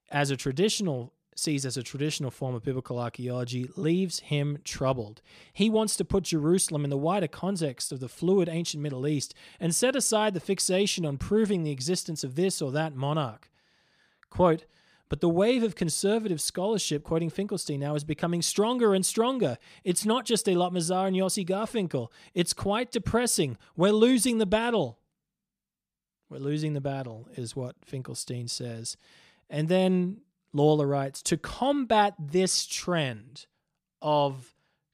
as a traditional sees as a traditional form of biblical archaeology leaves him troubled he wants to put jerusalem in the wider context of the fluid ancient middle east and set aside the fixation on proving the existence of this or that monarch quote but the wave of conservative scholarship, quoting Finkelstein, now is becoming stronger and stronger. It's not just Elot Mazar and Yossi Garfinkel. It's quite depressing. We're losing the battle. We're losing the battle, is what Finkelstein says. And then Lawler writes to combat this trend of